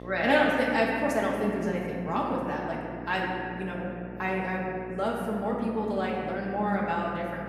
right And I don't think of course, I don't think there's anything wrong with that. Like I you know I, I love for more people to like learn more about different